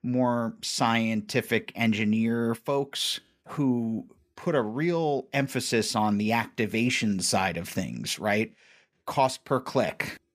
more scientific engineer folks who, put a real emphasis on the activation side of things right cost per click